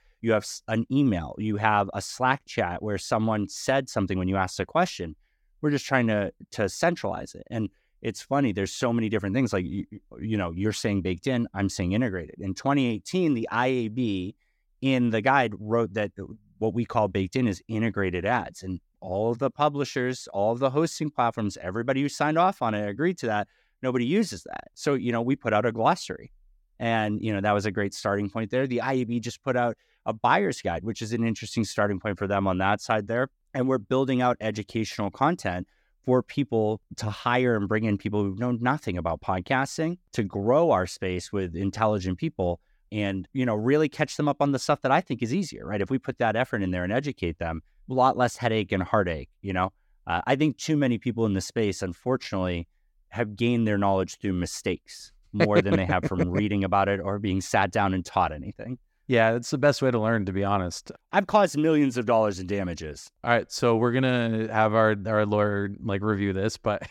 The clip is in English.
You have an email. You have a Slack chat where someone said something when you asked a question. We're just trying to to centralize it. And it's funny. There's so many different things. Like you, you know, you're saying baked in. I'm saying integrated. In 2018, the IAB in the guide wrote that what we call baked in is integrated ads. And all of the publishers, all of the hosting platforms, everybody who signed off on it agreed to that. Nobody uses that. So, you know, we put out a glossary and, you know, that was a great starting point there. The IEB just put out a buyer's guide, which is an interesting starting point for them on that side there. And we're building out educational content for people to hire and bring in people who know nothing about podcasting to grow our space with intelligent people and, you know, really catch them up on the stuff that I think is easier, right? If we put that effort in there and educate them a lot less headache and heartache you know uh, i think too many people in the space unfortunately have gained their knowledge through mistakes more than they have from reading about it or being sat down and taught anything yeah, it's the best way to learn. To be honest, I've caused millions of dollars in damages. All right, so we're gonna have our our lawyer like review this, but